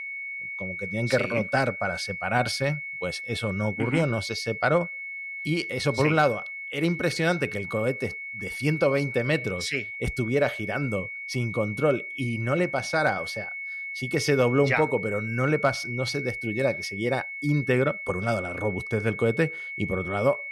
como que tienen que sí. rotar para separarse, pues eso no ocurrió, uh-huh. no se separó. Y eso por sí. un lado, era impresionante que el cohete de 120 metros sí. estuviera girando sin control y no le pasara, o sea, sí que se dobló ya. un poco, pero no, le pas- no se destruyera, que siguiera íntegro, por un lado, la robustez del cohete, y por otro lado...